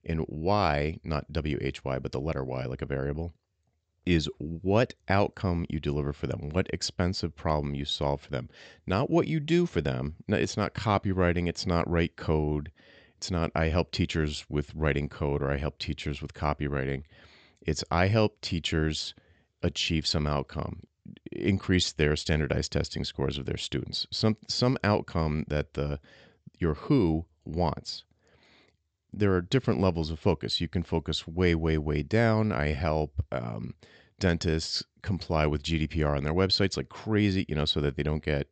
and y not why but the letter y like a variable is what outcome you deliver for them what expensive problem you solve for them not what you do for them it's not copywriting it's not write code it's not. I help teachers with writing code, or I help teachers with copywriting. It's I help teachers achieve some outcome, increase their standardized testing scores of their students. Some, some outcome that the your who wants. There are different levels of focus. You can focus way way way down. I help um, dentists comply with GDPR on their websites like crazy, you know, so that they don't get.